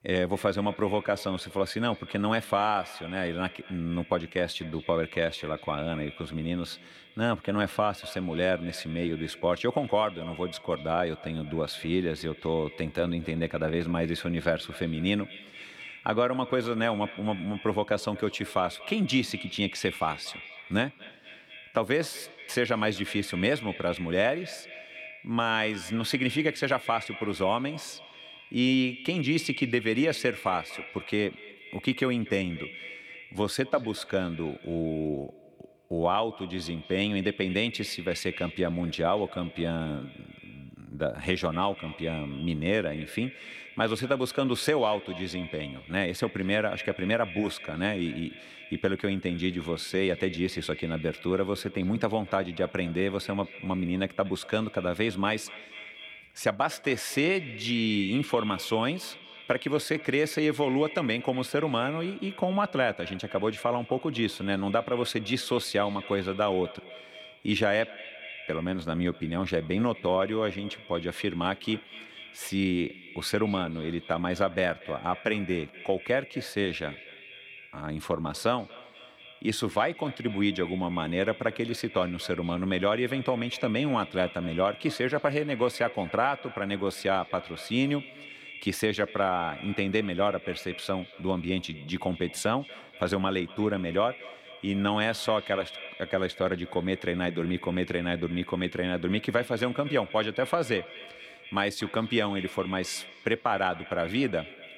É, vou fazer uma provocação você falou assim não porque não é fácil né no podcast do Powercast lá com a Ana e com os meninos não porque não é fácil ser mulher nesse meio do esporte eu concordo eu não vou discordar eu tenho duas filhas eu estou tentando entender cada vez mais esse universo feminino agora uma coisa né uma, uma, uma provocação que eu te faço quem disse que tinha que ser fácil né Talvez seja mais difícil mesmo para as mulheres mas não significa que seja fácil para os homens. E quem disse que deveria ser fácil? Porque o que, que eu entendo, você está buscando o, o alto desempenho, independente se vai ser campeã mundial, ou campeã da, regional, campeã mineira, enfim. Mas você está buscando o seu alto desempenho, né? Esse é o primeiro, acho que é a primeira busca, né? E, e, e pelo que eu entendi de você e até disse isso aqui na abertura, você tem muita vontade de aprender. Você é uma, uma menina que está buscando cada vez mais se abastecer de informações para que você cresça e evolua também como ser humano e, e como atleta. A gente acabou de falar um pouco disso, né? Não dá para você dissociar uma coisa da outra e já é, pelo menos na minha opinião, já é bem notório a gente pode afirmar que se o ser humano ele está mais aberto a aprender qualquer que seja a informação. Isso vai contribuir de alguma maneira para que ele se torne um ser humano melhor e, eventualmente, também um atleta melhor. Que seja para renegociar contrato, para negociar patrocínio, que seja para entender melhor a percepção do ambiente de competição, fazer uma leitura melhor. E não é só aquela, aquela história de comer, treinar e dormir, comer, treinar e dormir, comer, treinar e dormir, que vai fazer um campeão. Pode até fazer, mas se o campeão ele for mais preparado para a vida,